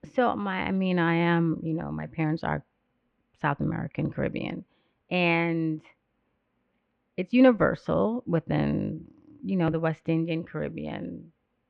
so my. I mean, I am. You know, my parents are South American Caribbean, and. It's universal within, you know, the West Indian Caribbean